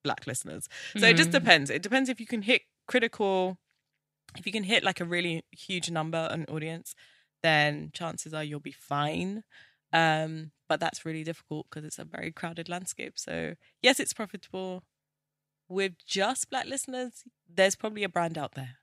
black listeners mm-hmm. so it just depends it depends if you can hit critical if you can hit like a really huge number an audience then chances are you'll be fine um but that's really difficult because it's a very crowded landscape so yes it's profitable with just black listeners there's probably a brand out there